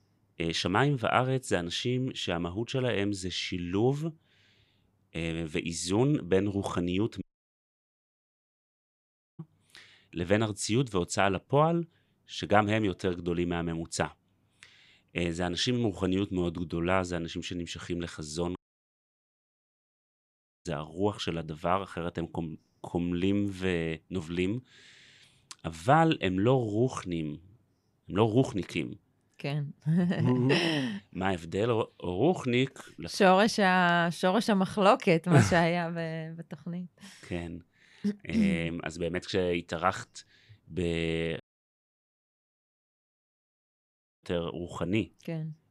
שמיים וארץ זה אנשים שהמהות שלהם זה שילוב ואיזון בין רוחניות מאוד לבין ארציות והוצאה לפועל, שגם הם יותר גדולים מהממוצע. זה אנשים עם רוחניות מאוד גדולה, זה אנשים שנמשכים לחזון זה הרוח של הדבר, אחרת הם קומלים ונובלים. אבל הם לא רוחנים, הם לא רוחניקים. כן. מה ההבדל רוחניק? לפ... שורש, ה... שורש המחלוקת, מה שהיה ב... בתוכנית. כן. אז באמת כשהתארחת בחתונמי, היותר רוחני. כן.